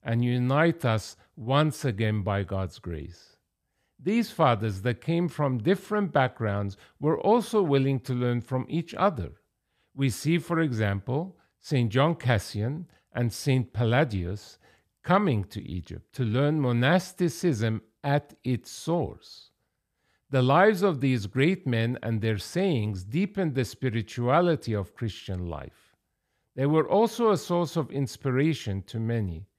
And unite us once again by God's grace. These fathers that came from different backgrounds were also willing to learn from each other. We see, for example, St. John Cassian and St. Palladius coming to Egypt to learn monasticism at its source. The lives of these great men and their sayings deepened the spirituality of Christian life. They were also a source of inspiration to many.